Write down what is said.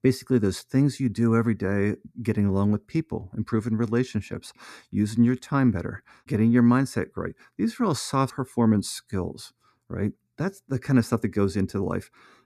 basically those things you do every day getting along with people improving relationships using your time better getting your mindset right these are all soft performance skills right that's the kind of stuff that goes into life